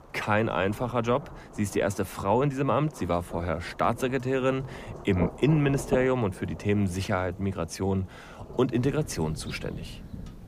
Kein einfacher Job. Sie ist die erste Frau in diesem Amt. Sie war vorher Staatssekretärin im Innenministerium und für die Themen Sicherheit, Migration und Integration zuständig.